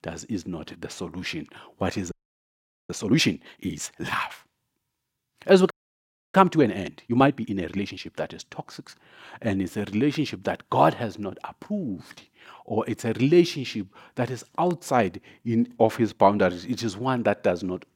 does, is not the solution what is the solution is love as we come to an end you might be in a relationship that is toxic and it's a relationship that god has not approved or it's a relationship that is outside of his boundaries it is one that does not